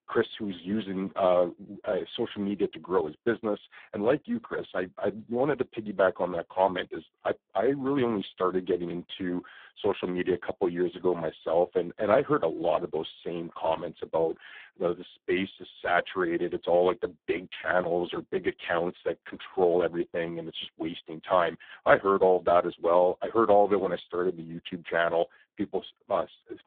Chris who's using uh, uh, social media to grow his business and like you Chris I, I wanted to piggyback on that comment is I, I really only started getting into social media a couple of years ago myself and and I heard a lot of those same comments about the, the space is saturated it's all like the big channels or big accounts that come Control everything, and it's just wasting time. I heard all of that as well. I heard all of it when I started the YouTube channel. People uh,